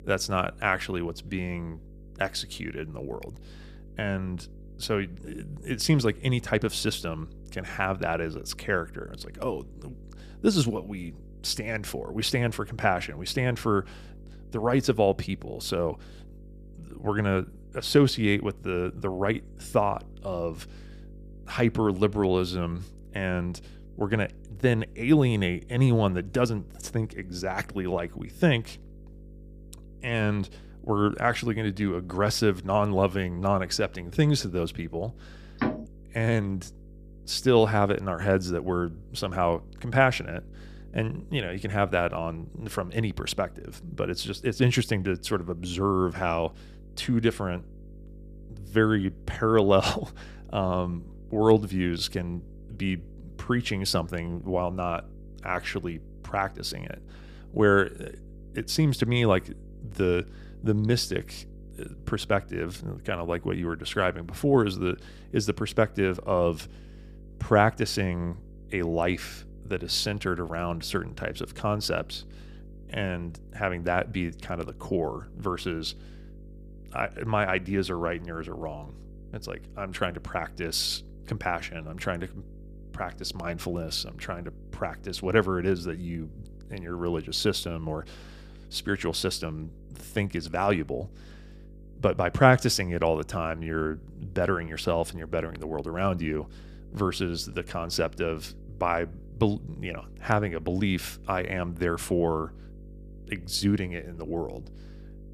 that's not actually what's being executed in the world and so it, it seems like any type of system can have that as its character it's like oh this is what we stand for we stand for compassion we stand for the rights of all people so we're going to associate with the the right thought of Hyper liberalism, and we're going to then alienate anyone that doesn't think exactly like we think. And we're actually going to do aggressive, non loving, non accepting things to those people and still have it in our heads that we're somehow compassionate. And you know, you can have that on from any perspective, but it's just it's interesting to sort of observe how two different, very parallel, um, Worldviews can be preaching something while not actually practicing it. Where it seems to me like the the mystic perspective, kind of like what you were describing before, is the is the perspective of practicing a life that is centered around certain types of concepts and having that be kind of the core. Versus my ideas are right and yours are wrong. It's like I'm trying to practice compassion i'm trying to practice mindfulness i'm trying to practice whatever it is that you in your religious system or spiritual system think is valuable but by practicing it all the time you're bettering yourself and you're bettering the world around you versus the concept of by you know having a belief i am therefore exuding it in the world